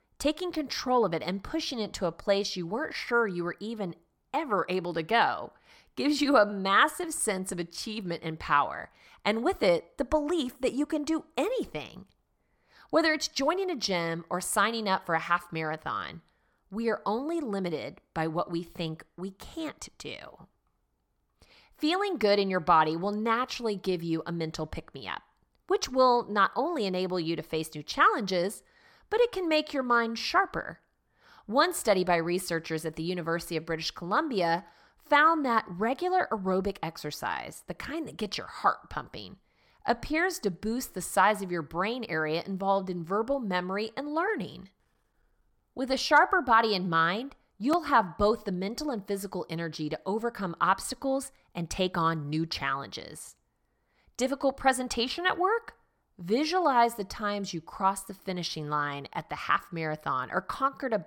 taking control of it and pushing it to a place you weren't sure you were even ever able to go. Gives you a massive sense of achievement and power, and with it, the belief that you can do anything. Whether it's joining a gym or signing up for a half marathon, we are only limited by what we think we can't do. Feeling good in your body will naturally give you a mental pick me up, which will not only enable you to face new challenges, but it can make your mind sharper. One study by researchers at the University of British Columbia. Found that regular aerobic exercise, the kind that gets your heart pumping, appears to boost the size of your brain area involved in verbal memory and learning. With a sharper body and mind, you'll have both the mental and physical energy to overcome obstacles and take on new challenges. Difficult presentation at work? Visualize the times you crossed the finishing line at the half marathon or conquered a